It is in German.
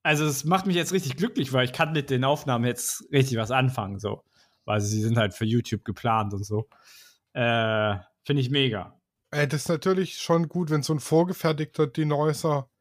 also es macht mich jetzt richtig glücklich, weil ich kann mit den Aufnahmen jetzt richtig was anfangen, so. Weil sie sind halt für YouTube geplant und so. Äh, Finde ich mega. Ey, das ist natürlich schon gut, wenn so ein vorgefertigter Dinäuser